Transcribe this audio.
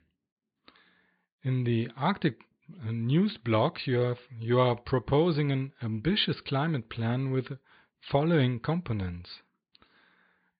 in the arctic news blog you, have, you are proposing an ambitious climate plan with following components